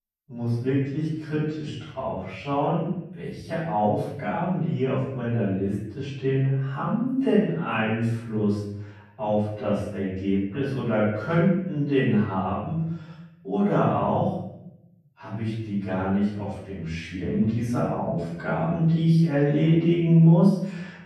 du musst wirklich kritisch draufschauen, welche Aufgaben, die hier auf meiner Liste stehen, haben denn Einfluss auf das Ergebnis oder könnten den haben oder auch, habe ich die gar nicht auf dem Schirm, diese Aufgaben, die ich erledigen muss,